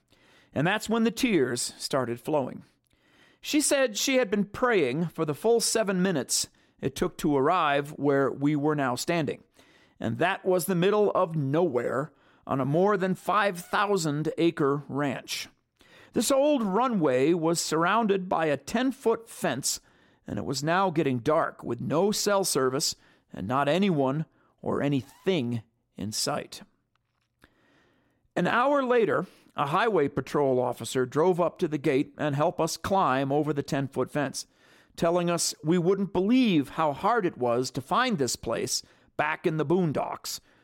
and that's when the tears started flowing. She said she had been praying for the full seven minutes. It took to arrive where we were now standing. And that was the middle of nowhere on a more than 5,000 acre ranch. This old runway was surrounded by a 10 foot fence, and it was now getting dark with no cell service and not anyone or anything in sight. An hour later, a highway patrol officer drove up to the gate and helped us climb over the 10 foot fence telling us we wouldn't believe how hard it was to find this place back in the boondocks